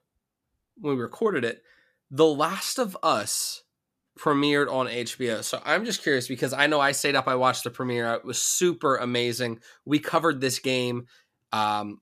when we recorded it, The Last of Us premiered on HBO. So I'm just curious because I know I stayed up. I watched the premiere. It was super amazing. We covered this game um,